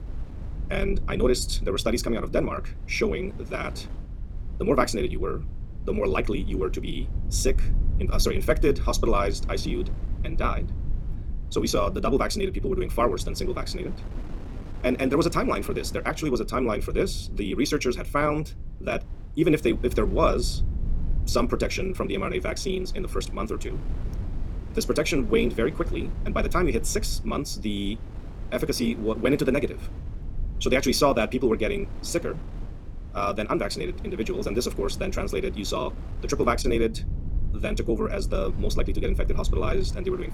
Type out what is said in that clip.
And I noticed there were studies coming out of Denmark showing that the more vaccinated you were, the more likely you were to be sick, in, uh, sorry, infected, hospitalized, ICU'd, and died. So, we saw the double vaccinated people were doing far worse than single vaccinated. And, and there was a timeline for this there actually was a timeline for this the researchers had found that even if they if there was some protection from the mrna vaccines in the first month or two this protection waned very quickly and by the time you hit 6 months the efficacy w- went into the negative so they actually saw that people were getting sicker uh, than unvaccinated individuals, and this, of course, then translated. You saw the triple vaccinated then took over as the most likely to get infected, hospitalized, and they were doing